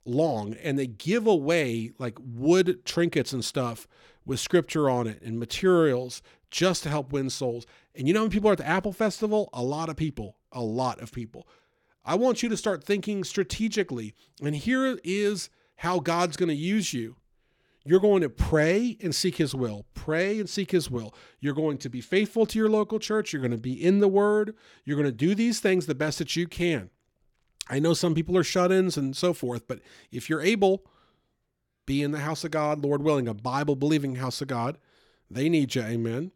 long and they give away like wood trinkets and stuff with scripture on it and materials just to help win souls and you know when people are at the apple festival a lot of people a lot of people I want you to start thinking strategically. And here is how God's going to use you. You're going to pray and seek his will. Pray and seek his will. You're going to be faithful to your local church. You're going to be in the word. You're going to do these things the best that you can. I know some people are shut ins and so forth, but if you're able, be in the house of God, Lord willing, a Bible believing house of God. They need you. Amen.